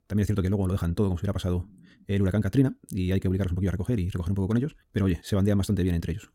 También es cierto que luego lo dejan todo como si hubiera pasado el huracán Katrina y hay que obligarlos un poquillo a recoger y recoger un poco con ellos, pero oye, se bandean bastante bien entre ellos.